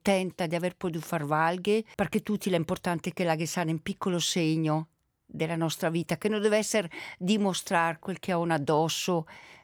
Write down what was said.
di aver potuto far valghe perché tutti l'è importante che le ha in piccolo segno. Della nostra vita, che non deve essere dimostrare quel che ho addosso,